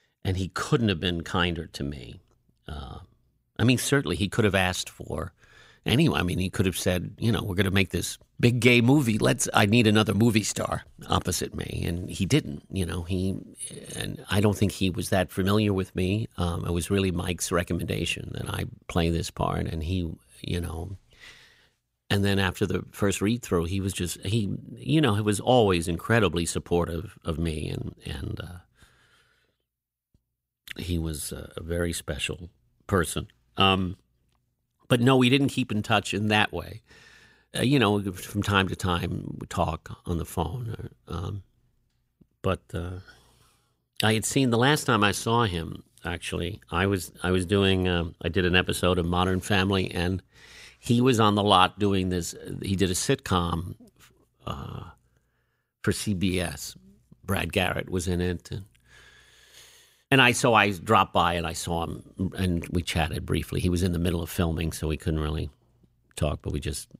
and he couldn't have been kinder to me uh, i mean certainly he could have asked for anyway i mean he could have said you know we're going to make this big gay movie let's i need another movie star opposite me and he didn't you know he and i don't think he was that familiar with me um, it was really mike's recommendation that i play this part and he you know and then after the first read through he was just he you know he was always incredibly supportive of me and and uh, he was a very special person um, but no we didn't keep in touch in that way uh, you know from time to time we talk on the phone or, um, but uh, i had seen the last time i saw him actually i was i was doing uh, i did an episode of modern family and he was on the lot doing this. He did a sitcom uh, for CBS. Brad Garrett was in it. And, and I, so I dropped by and I saw him and we chatted briefly. He was in the middle of filming, so we couldn't really talk, but we